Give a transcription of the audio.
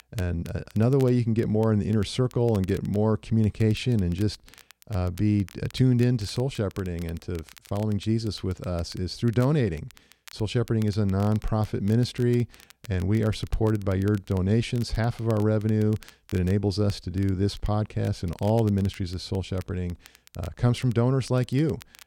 And uh, another way you can get more in the inner circle and get more communication and just uh, be tuned into soul shepherding and to following Jesus with us is through donating. Soul Shepherding is a nonprofit ministry and we are supported by your donations. Half of our revenue that enables us to do this podcast and all the ministries of Soul Shepherding uh, comes from donors like you.